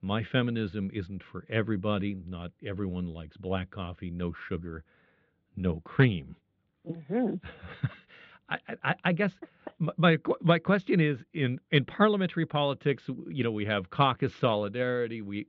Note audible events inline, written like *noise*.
"My feminism isn't for everybody. Not everyone likes black coffee, no sugar, no cream." Mm-hmm. *laughs* I, I, I guess my my question is in, in parliamentary politics, you know, we have caucus solidarity. We,